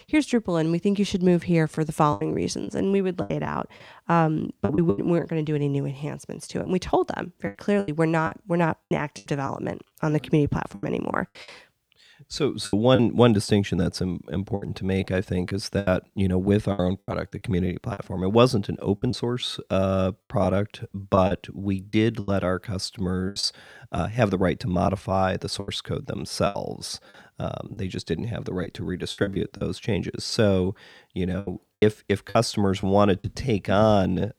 here's Drupal, and we think you should move here for the following reasons." And we would lay it out, um, but we wouldn't we weren't going to do any new enhancements to it. And We told them very clearly, "We're not we're not in active development on the community platform anymore." So, so, one one distinction that's important to make, I think, is that you know, with our own product, the community platform, it wasn't an open source uh, product, but we did let our customers uh, have the right to modify the source code themselves. Um, they just didn't have the right to redistribute those changes. So you know if if customers wanted to take on